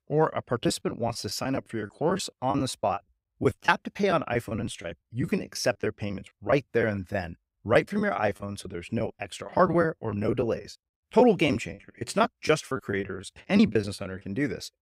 or a participant wants to sign up for your course on the spot with tap to pay on iphone and stripe you can accept their payments right there and then right from your iphone so there's no extra hardware or no delays total game changer it's not just for creators any business owner can do this